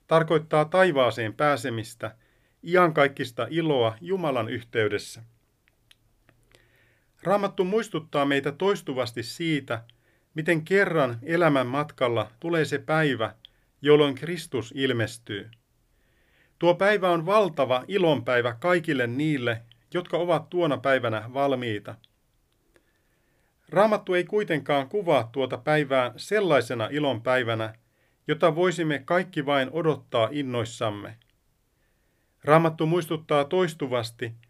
tarkoittaa taivaaseen pääsemistä, ian kaikista iloa Jumalan yhteydessä. Raamattu muistuttaa meitä toistuvasti siitä, Miten kerran elämän matkalla tulee se päivä, jolloin Kristus ilmestyy. Tuo päivä on valtava ilonpäivä kaikille niille, jotka ovat tuona päivänä valmiita. Raamattu ei kuitenkaan kuvaa tuota päivää sellaisena ilonpäivänä, jota voisimme kaikki vain odottaa innoissamme. Raamattu muistuttaa toistuvasti,